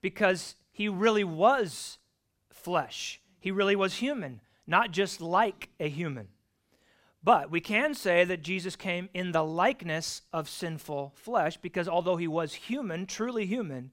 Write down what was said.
because he really was flesh. He really was human, not just like a human. But we can say that Jesus came in the likeness of sinful flesh because although he was human, truly human,